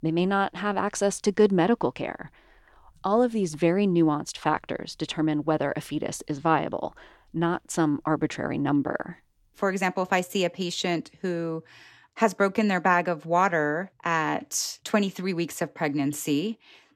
They may not have access to good medical care. All of these very nuanced factors determine whether a fetus is viable. Not some arbitrary number. For example, if I see a patient who has broken their bag of water at 23 weeks of pregnancy,